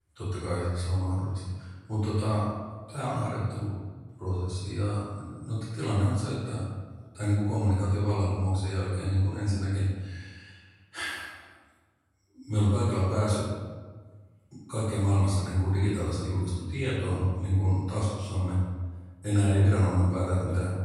totta kai se on mahdollista. Mutta tota, tämä on harjoitteluprosessi. Ja, no, tilanne on se, että tai niin kuin kommunikaation vallankumouksen jälkeen niin kuin ensinnäkin meillä on kaikilla pääsy kaikkien maailmassa niin kuin digitaalisen julkaistun tietoon niin kuin taskussamme enää ei viranomainen päätä, että mitä